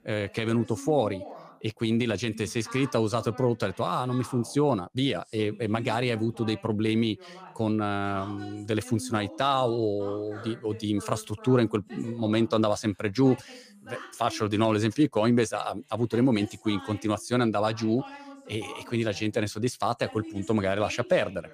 eh, che è venuto fuori e quindi la gente si è iscritta, ha usato il prodotto, ha detto ah non mi funziona, via, e, e magari ha avuto dei problemi con uh, delle funzionalità o di, di infrastruttura, in quel momento andava sempre giù, faccio di nuovo l'esempio di Coinbase, ha, ha avuto dei momenti in cui in continuazione andava giù e, e quindi la gente ne è soddisfatta e a quel punto magari lascia perdere.